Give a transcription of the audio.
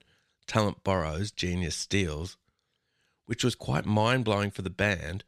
Talent Borrows, Genius Steals, which was quite mind blowing for the band,